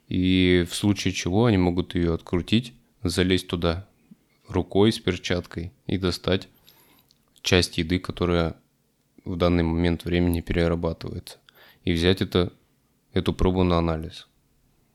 И в случае чего они могут ее открутить, залезть туда рукой с перчаткой и достать часть еды, которая в данный момент времени перерабатывается. И взять это, эту пробу на анализ.